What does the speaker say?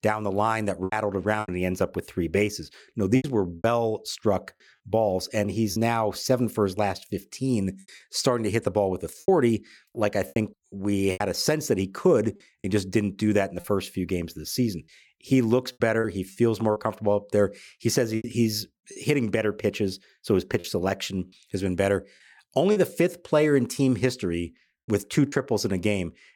down the line that rattled around and he ends up with three bases no these were well struck balls and he's now seven for his last 15 starting to hit the ball with authority like i think we had a sense that he could and just didn't do that in the first few games of the season he looks better he feels more comfortable up there he says he's hitting better pitches so his pitch selection has been better only the fifth player in team history with two triples in a game,